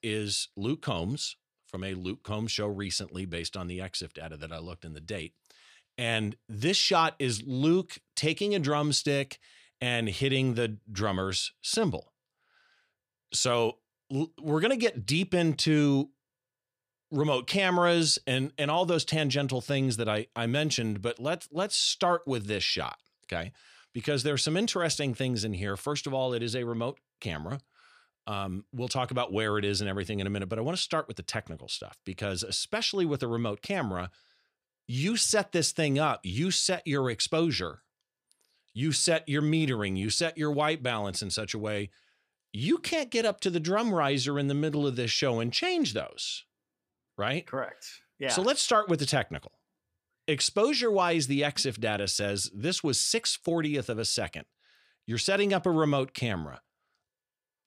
is Luke Combs from a Luke Combs show recently, based on the EXIF data that I looked in the date. And this shot is Luke taking a drumstick and hitting the drummer's cymbal. So we're going to get deep into. Remote cameras and and all those tangential things that I, I mentioned. But let's, let's start with this shot, okay? Because there are some interesting things in here. First of all, it is a remote camera. Um, we'll talk about where it is and everything in a minute, but I want to start with the technical stuff because, especially with a remote camera, you set this thing up, you set your exposure, you set your metering, you set your white balance in such a way, you can't get up to the drum riser in the middle of this show and change those. Right? Correct. Yeah. So let's start with the technical. Exposure wise, the EXIF data says this was 640th of a second. You're setting up a remote camera.